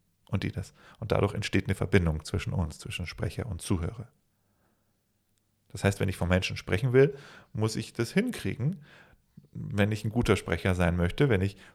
Und, die das, und dadurch entsteht eine Verbindung zwischen uns, zwischen Sprecher und Zuhörer. Das heißt, wenn ich von Menschen sprechen will, muss ich das hinkriegen. Wenn ich ein guter Sprecher sein möchte, wenn ich